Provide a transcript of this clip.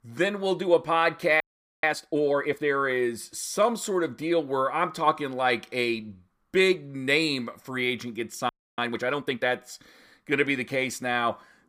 then we'll do a podcast, or if there is some sort of deal where I'm talking like a big name free agent gets signed, which I don't think that's going to be the case now,